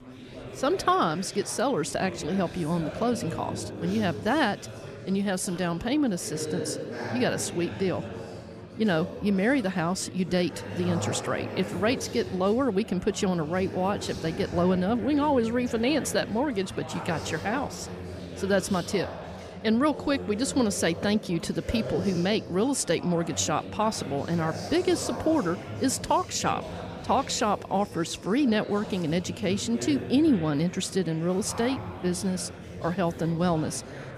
Sometimes get sellers to actually help you on the closing cost. When you have that and you have some down payment assistance, you got a sweet deal. You know, you marry the house, you date the interest rate. If the rates get lower, we can put you on a rate watch. If they get low enough, we can always refinance that mortgage, but you got your house. So that's my tip. And real quick, we just want to say thank you to the people who make Real Estate Mortgage Shop possible. And our biggest supporter is Talk Shop. Talkshop offers free networking and education to anyone interested in real estate, business, or health and wellness.